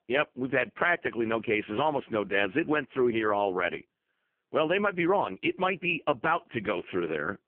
yep, we've had practically no cases, almost no deaths. It went through here already. Well, they might be wrong. It might be about to go through there